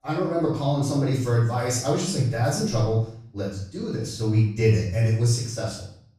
I don't remember calling somebody for advice. I was just like, Dad's in trouble. Let's do this. So we did it, and it was successful.